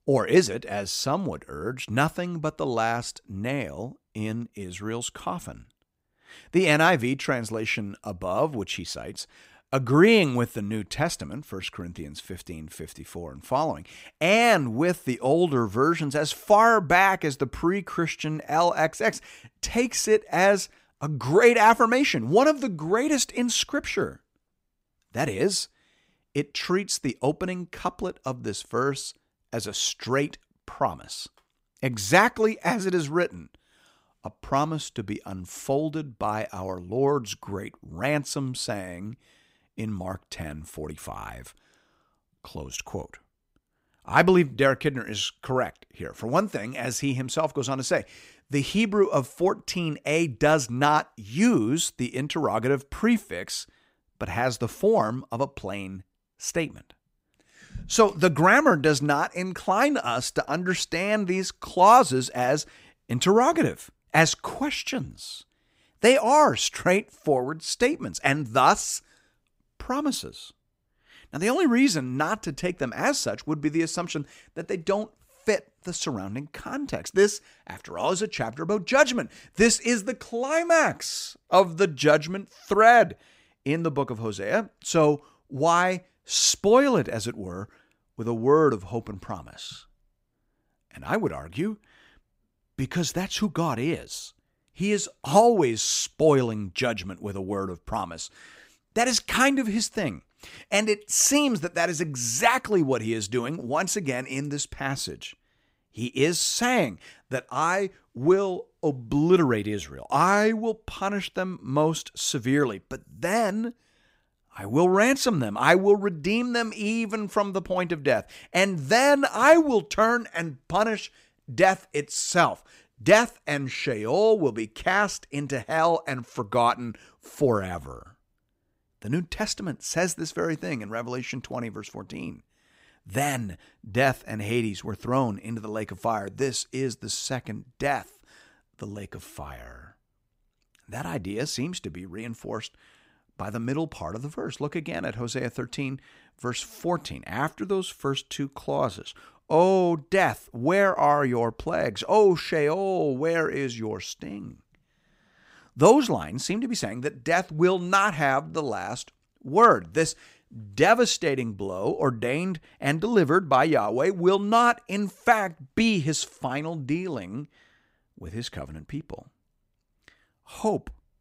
or is it as some would urge nothing but the last nail in israel's coffin the niv translation above which he cites agreeing with the new testament 1 corinthians fifteen fifty four and following and with the older versions as far back as the pre-christian lxx takes it as a great affirmation one of the greatest in scripture. that is it treats the opening couplet of this verse. As a straight promise, exactly as it is written, a promise to be unfolded by our Lord's great ransom saying in Mark ten forty-five. 45. quote. I believe Derek Kidner is correct here. For one thing, as he himself goes on to say, the Hebrew of 14a does not use the interrogative prefix, but has the form of a plain statement. So, the grammar does not incline us to understand these clauses as interrogative, as questions. They are straightforward statements and thus promises. Now, the only reason not to take them as such would be the assumption that they don't fit the surrounding context. This, after all, is a chapter about judgment. This is the climax of the judgment thread in the book of Hosea. So, why? Spoil it, as it were, with a word of hope and promise. And I would argue, because that's who God is. He is always spoiling judgment with a word of promise. That is kind of His thing. And it seems that that is exactly what He is doing once again in this passage. He is saying that I will obliterate Israel, I will punish them most severely, but then. I will ransom them. I will redeem them even from the point of death. And then I will turn and punish death itself. Death and Sheol will be cast into hell and forgotten forever. The New Testament says this very thing in Revelation 20, verse 14. Then death and Hades were thrown into the lake of fire. This is the second death, the lake of fire. That idea seems to be reinforced. By the middle part of the verse. Look again at Hosea 13, verse 14. After those first two clauses, O death, where are your plagues? O sheol, where is your sting? Those lines seem to be saying that death will not have the last word. This devastating blow ordained and delivered by Yahweh will not, in fact, be his final dealing with his covenant people. Hope